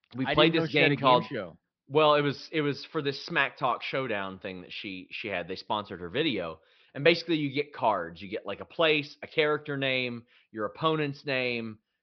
played didn't this know she game had a called. Game show. Well, it was it was for this Smack Talk showdown thing that she she had. They sponsored her video." And basically, you get cards. You get like a place, a character name, your opponent's name,